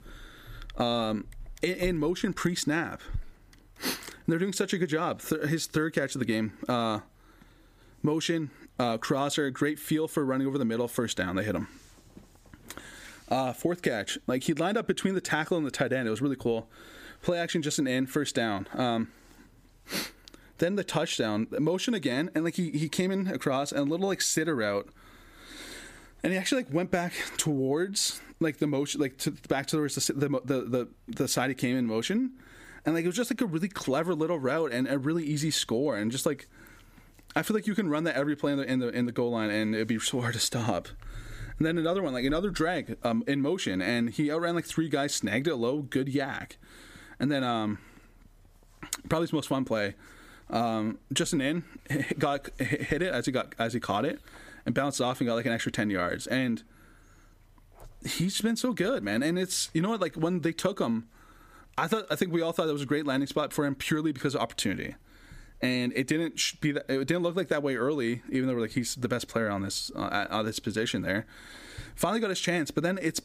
um, in, in motion pre snap. They're doing such a good job. Th- his third catch of the game, uh, motion uh, crosser, great feel for running over the middle, first down. They hit him. Uh, fourth catch, like he lined up between the tackle and the tight end. It was really cool. Play action, just an in, first down. Um, then the touchdown motion again, and like he, he came in across and a little like sitter route, and he actually like went back towards like the motion like to, back to the the, the the the side he came in motion, and like it was just like a really clever little route and a really easy score and just like I feel like you can run that every play in the in the, in the goal line and it'd be so hard to stop. And then another one like another drag um, in motion, and he outran like three guys, snagged it low good yak. And then um, probably his most fun play. Um, Justin In got hit it as he got as he caught it and bounced off and got like an extra ten yards. And he's been so good, man. And it's you know what, like when they took him, I thought I think we all thought that was a great landing spot for him purely because of opportunity. And it didn't be that, it didn't look like that way early, even though we're like he's the best player on this uh, on this position there finally got his chance but then it's